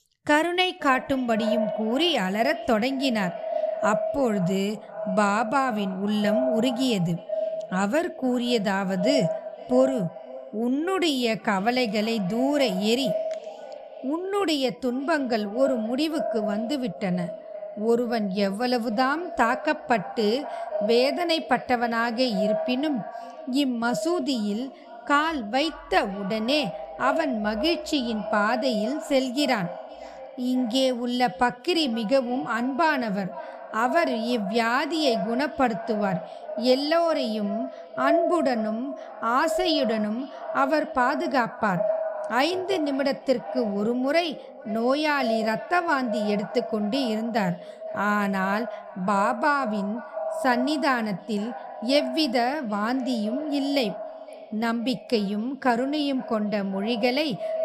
கருணை காட்டும்படியும் கூறி அலரத் தொடங்கினார் அப்பொழுது பாபாவின் உள்ளம் உருகியது அவர் கூறியதாவது பொறு உன்னுடைய கவலைகளை தூர ஏறி உன்னுடைய துன்பங்கள் ஒரு முடிவுக்கு வந்துவிட்டன ஒருவன் எவ்வளவுதாம் தாக்கப்பட்டு வேதனைப்பட்டவனாக இருப்பினும் இம்மசூதியில் கால் வைத்த உடனே அவன் மகிழ்ச்சியின் பாதையில் செல்கிறான் இங்கே உள்ள பக்கிரி மிகவும் அன்பானவர் அவர் இவ்வியாதியை குணப்படுத்துவார் எல்லோரையும் அன்புடனும் ஆசையுடனும் அவர் பாதுகாப்பார் ஐந்து நிமிடத்திற்கு ஒருமுறை நோயாளி இரத்த வாந்தி எடுத்துக்கொண்டு இருந்தார் ஆனால் பாபாவின் சந்நிதானத்தில் எவ்வித வாந்தியும் இல்லை நம்பிக்கையும் கருணையும் கொண்ட மொழிகளை